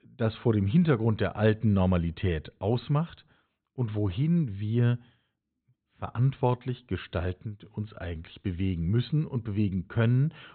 das vor dem Hintergrund der alten Normalität ausmacht und wohin wir verantwortlich gestaltend uns eigentlich bewegen müssen und bewegen können